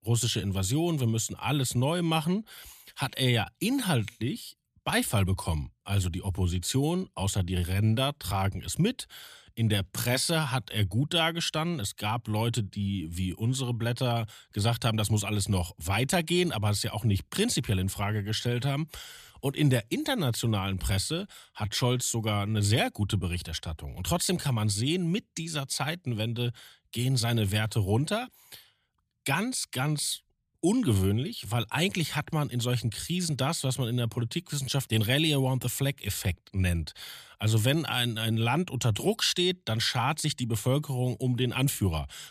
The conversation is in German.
russische Invasion, wir müssen alles neu machen, hat er ja inhaltlich... Beifall bekommen. Also die Opposition, außer die Ränder, tragen es mit. In der Presse hat er gut dargestanden. Es gab Leute, die wie unsere Blätter gesagt haben, das muss alles noch weitergehen, aber es ja auch nicht prinzipiell in Frage gestellt haben. Und in der internationalen Presse hat Scholz sogar eine sehr gute Berichterstattung. Und trotzdem kann man sehen, mit dieser Zeitenwende gehen seine Werte runter. Ganz, ganz Ungewöhnlich, weil eigentlich hat man in solchen Krisen das, was man in der Politikwissenschaft den Rally around the flag Effekt nennt. Also wenn ein, ein Land unter Druck steht, dann schart sich die Bevölkerung um den Anführer.